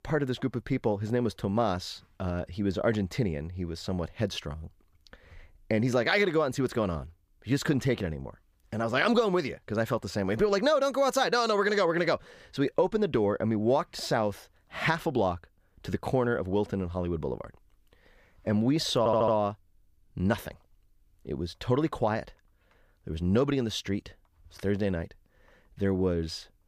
part of this group of people. His name was Tomas. Uh, he was Argentinian. He was somewhat headstrong. And he's like, I got to go out and see what's going on. He just couldn't take it anymore and i was like i'm going with you because i felt the same way people were like no don't go outside no no we're going to go we're going to go so we opened the door and we walked south half a block to the corner of wilton and hollywood boulevard and we saw nothing it was totally quiet there was nobody in the street it was thursday night there was